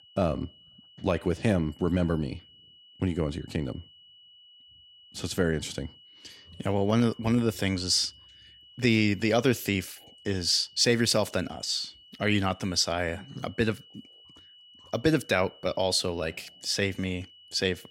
um, like with him, remember me when you go into your kingdom. So it's very interesting. Yeah. Well, one of the, one of the things is the the other thief is save yourself than us. Are you not the Messiah? A bit of a bit of doubt, but also like save me, save